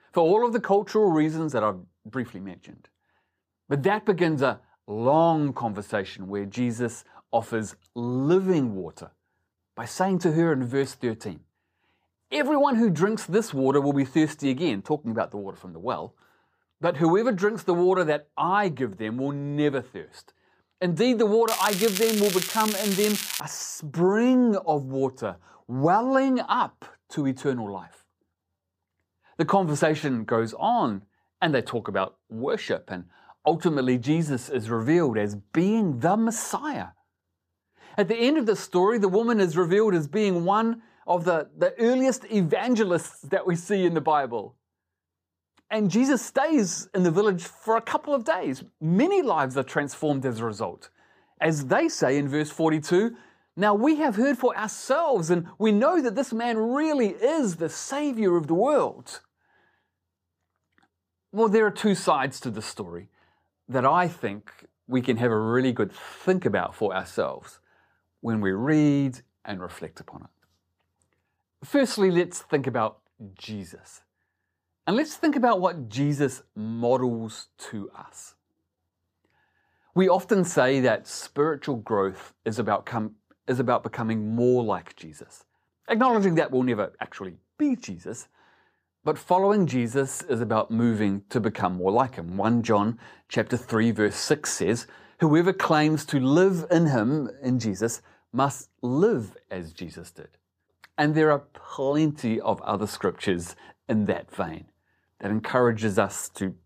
for all of the cultural reasons that I've briefly mentioned. But that begins a long conversation where Jesus offers living water by saying to her in verse 13, Everyone who drinks this water will be thirsty again, talking about the water from the well. But whoever drinks the water that I give them will never thirst. Indeed, the water I give them will become in them a spring of water, welling up to eternal life. The conversation goes on, and they talk about worship, and ultimately, Jesus is revealed as being the Messiah. At the end of the story, the woman is revealed as being one of the, the earliest evangelists that we see in the Bible. And Jesus stays in the village for a couple of days. Many lives are transformed as a result. As they say in verse 42, now we have heard for ourselves, and we know that this man really is the saviour of the world. Well, there are two sides to this story that I think we can have a really good think about for ourselves when we read and reflect upon it. Firstly, let's think about Jesus. And let's think about what Jesus models to us. We often say that spiritual growth is about, com- is about becoming more like Jesus. Acknowledging that we'll never actually be Jesus, but following Jesus is about moving to become more like Him. One John chapter three verse six says, "Whoever claims to live in him in Jesus must live as Jesus did." And there are plenty of other scriptures in that vein. That encourages us to